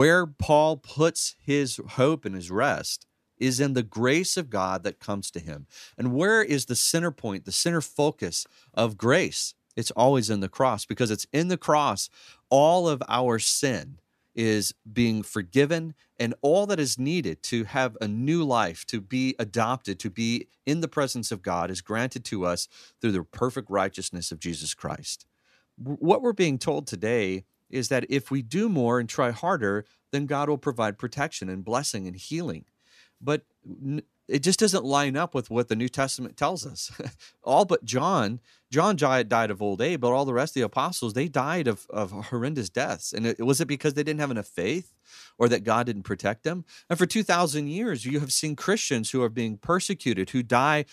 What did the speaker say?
Paul puts his hope and his rest is in the grace of God that comes to him. And where is the center point, the center focus of grace? It's always in the cross because it's in the cross all of our sin is being forgiven, and all that is needed to have a new life, to be adopted, to be in the presence of God is granted to us through the perfect righteousness of Jesus Christ. What we're being told today is that if we do more and try harder, then God will provide protection and blessing and healing. But n- it just doesn't line up with what the New Testament tells us. all but John, John died of old age, but all the rest of the apostles, they died of, of horrendous deaths. And it, was it because they didn't have enough faith or that God didn't protect them? And for 2,000 years, you have seen Christians who are being persecuted, who die